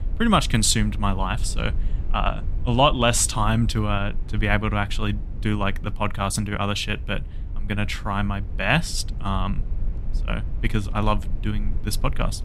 pretty much consumed my life so uh a lot less time to uh to be able to actually do like the podcast and do other shit but I'm gonna try my best, um, so because I love doing this podcast.